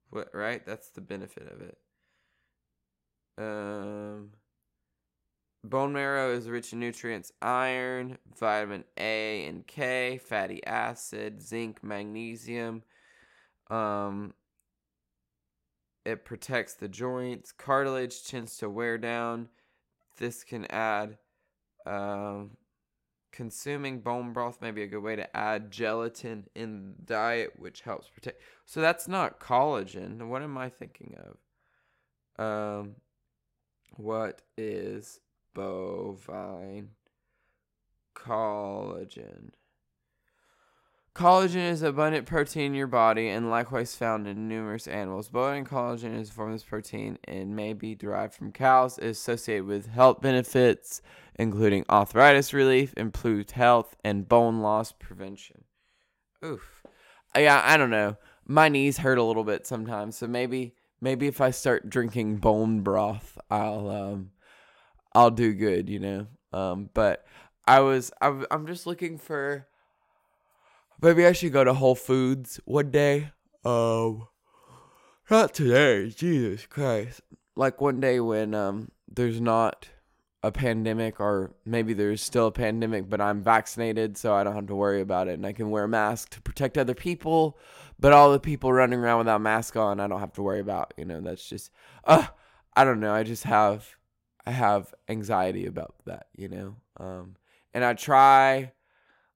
What, right? That's the benefit of it. Um, bone marrow is rich in nutrients, iron, vitamin A, and K, fatty acid, zinc, magnesium. Um, it protects the joints, cartilage tends to wear down. This can add, um consuming bone broth may be a good way to add gelatin in the diet which helps protect so that's not collagen what am i thinking of um what is bovine collagen Collagen is abundant protein in your body and likewise found in numerous animals. Bone collagen is a form of protein and may be derived from cows It's associated with health benefits including arthritis relief, improved health and bone loss prevention. Oof. Yeah, I don't know. My knees hurt a little bit sometimes, so maybe maybe if I start drinking bone broth, I'll um, I'll do good, you know. Um, but I was I w- I'm just looking for maybe i should go to whole foods one day oh um, not today jesus christ like one day when um there's not a pandemic or maybe there's still a pandemic but i'm vaccinated so i don't have to worry about it and i can wear a mask to protect other people but all the people running around without masks on i don't have to worry about you know that's just uh, i don't know i just have i have anxiety about that you know um and i try